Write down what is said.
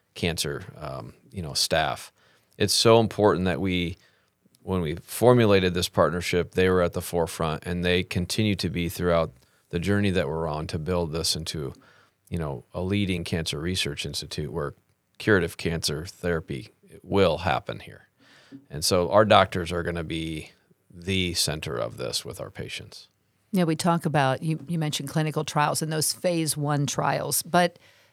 cancer um, you know staff. It's so important that we when we formulated this partnership they were at the forefront and they continue to be throughout the journey that we're on to build this into you know a leading cancer research institute where curative cancer therapy will happen here and so our doctors are going to be the center of this with our patients yeah we talk about you, you mentioned clinical trials and those phase one trials but